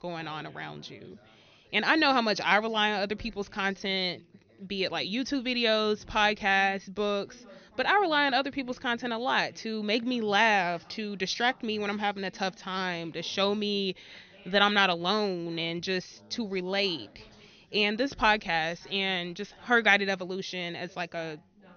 going on around you. And I know how much I rely on other people's content be it like YouTube videos, podcasts, books. But I rely on other people's content a lot to make me laugh, to distract me when I'm having a tough time, to show me that I'm not alone and just to relate. And this podcast and just her guided evolution as like a